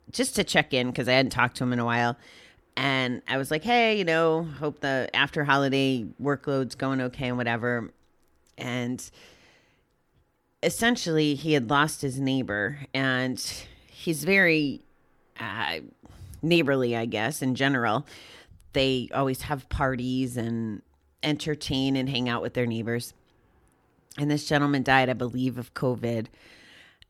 just to check in cuz I hadn't talked to him in a while and I was like, "Hey, you know, hope the after holiday workload's going okay and whatever." And essentially he had lost his neighbor and he's very uh, neighborly, I guess, in general. They always have parties and entertain and hang out with their neighbors. And this gentleman died, I believe, of COVID.